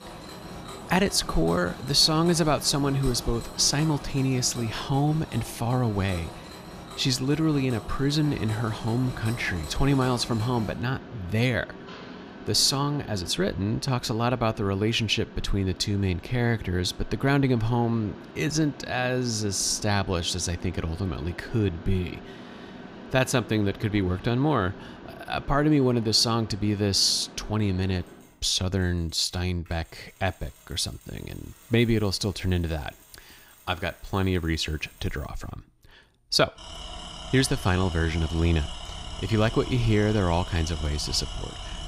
At its core, the song is about someone who is both simultaneously home and far away. She's literally in a prison in her home country, 20 miles from home, but not there. The song, as it's written, talks a lot about the relationship between the two main characters, but the grounding of home isn't as established as I think it ultimately could be. That's something that could be worked on more. A part of me wanted this song to be this 20 minute Southern Steinbeck epic or something, and maybe it'll still turn into that. I've got plenty of research to draw from. So, here's the final version of Lena. If you like what you hear, there are all kinds of ways to support.